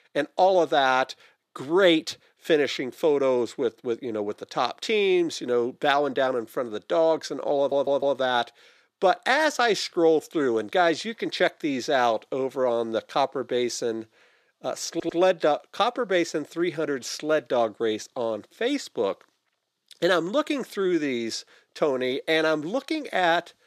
and all of that great Finishing photos with, with you know with the top teams you know bowing down in front of the dogs and all of that, but as I scroll through and guys you can check these out over on the Copper Basin, uh, sled dog, Copper Basin three hundred sled dog race on Facebook, and I'm looking through these Tony and I'm looking at